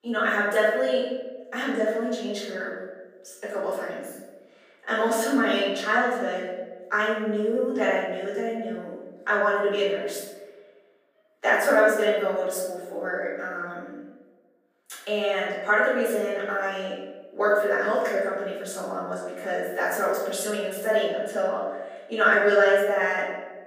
you know, I have definitely I have definitely changed career a couple of times. And most of my childhood, I knew that I knew that I knew I wanted to be a nurse. That's what I was going to go to school for, um, and part of the reason I worked for that healthcare company for so long was because that's what I was pursuing and studying until, you know, I realized that